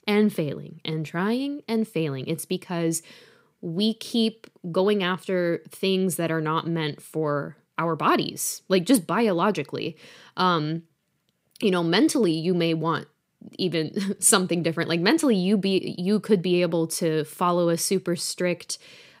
and failing and trying and failing it's because we keep going after things that are not meant for our bodies like just biologically um you know mentally you may want even something different like mentally you be you could be able to follow a super strict